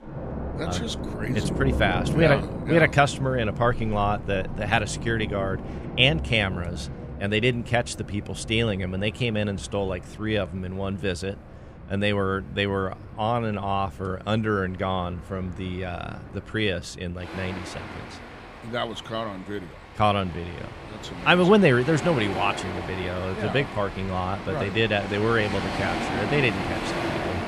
That's um, just crazy.: It's pretty fast. We, yeah, had a, yeah. we had a customer in a parking lot that, that had a security guard and cameras, and they didn't catch the people stealing them, and they came in and stole like three of them in one visit, and they were, they were on and off or under and gone from the, uh, the Prius in like 90 seconds. And that was caught on video. Caught on video. That's amazing. I mean, when they re- there's nobody watching the video. It's yeah, a big parking lot, but right. they did. They were able to capture. it. They didn't catch the people.